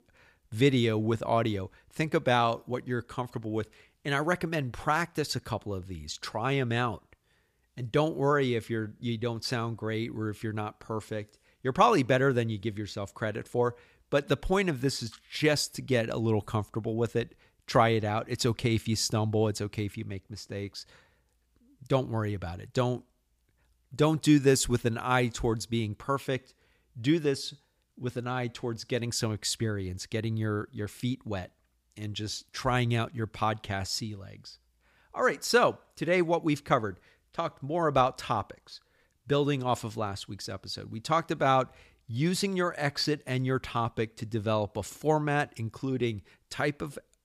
video with audio think about what you're comfortable with and i recommend practice a couple of these try them out and don't worry if you're you don't sound great or if you're not perfect you're probably better than you give yourself credit for but the point of this is just to get a little comfortable with it try it out it's okay if you stumble it's okay if you make mistakes don't worry about it don't don't do this with an eye towards being perfect do this with an eye towards getting some experience, getting your your feet wet and just trying out your podcast sea legs. All right, so today what we've covered, talked more about topics, building off of last week's episode. We talked about using your exit and your topic to develop a format including type of